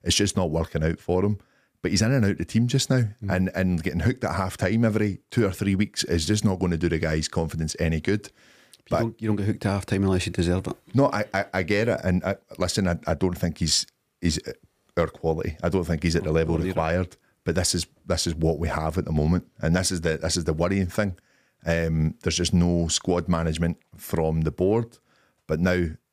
just not working out for him. But he's in and out of the team just now. Mm-hmm. And, and getting hooked at half-time every two or three weeks is just not going to do the guy's confidence any good. But you, don't, you don't get hooked half time unless you deserve it no i i, I get it and I, listen I, I don't think he's he's uh, our quality i don't think he's at our the level required either. but this is this is what we have at the moment and this is the this is the worrying thing um there's just no squad management from the board but now